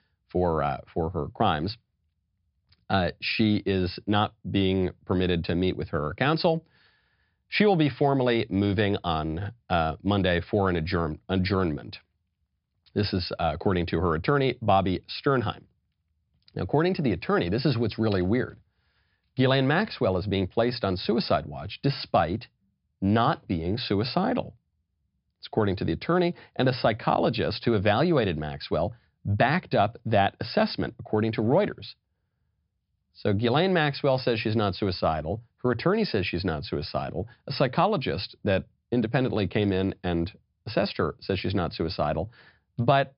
for, uh, for her crimes. Uh, she is not being permitted to meet with her counsel. She will be formally moving on uh, Monday for an adjourn- adjournment. This is uh, according to her attorney, Bobby Sternheim. Now, according to the attorney, this is what's really weird: Ghislaine Maxwell is being placed on suicide watch despite not being suicidal. It's according to the attorney and a psychologist who evaluated Maxwell backed up that assessment, according to Reuters. So, Ghislaine Maxwell says she's not suicidal. Her attorney says she's not suicidal. A psychologist that independently came in and assessed her says she's not suicidal. But